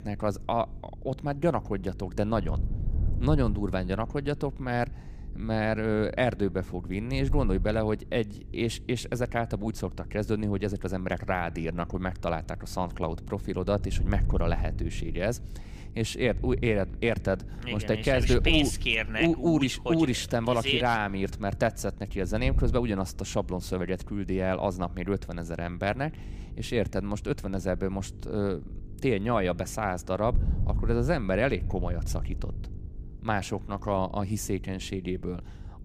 az a, a, ott már gyanakodjatok, de nagyon. Nagyon durván gyanakodjatok, mert mert erdőbe fog vinni, és gondolj bele, hogy egy... És, és ezek általában úgy szoktak kezdődni, hogy ezek az emberek rádírnak, hogy megtalálták a Soundcloud profilodat, és hogy mekkora lehetőség ez. És ér, ér, ér, érted, Igen, most egy kezdő... Úr, úr, úr, úr, Igen, Úristen, ez valaki ezért. rám írt, mert tetszett neki a zeném, közben ugyanazt a sablonszöveget küldi el aznap még 50 ezer embernek, és érted, most 50 ezerből most tény be száz darab, akkor ez az ember elég komolyat szakított másoknak a, a, hiszékenységéből.